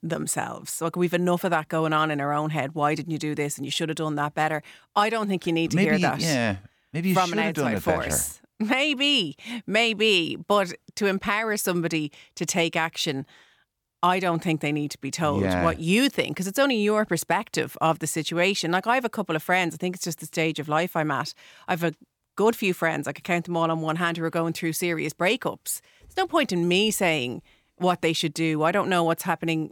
themselves. Like, so, okay, we've enough of that going on in our own head. Why didn't you do this and you should have done that better? I don't think you need to maybe, hear that. Maybe, yeah. Maybe you should it For Maybe, maybe. But to empower somebody to take action... I don't think they need to be told yeah. what you think because it's only your perspective of the situation. Like, I have a couple of friends, I think it's just the stage of life I'm at. I have a good few friends, I could count them all on one hand, who are going through serious breakups. There's no point in me saying what they should do. I don't know what's happening